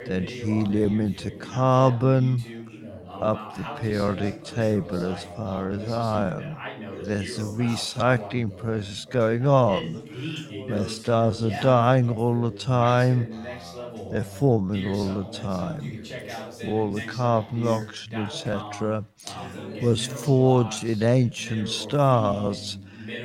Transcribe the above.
then helium into carbon up the periodic table as far as iron there's a recycling process going on where stars are dying all the time they're forming all the time all the carbon oxygen, etc., was forged in ancient stars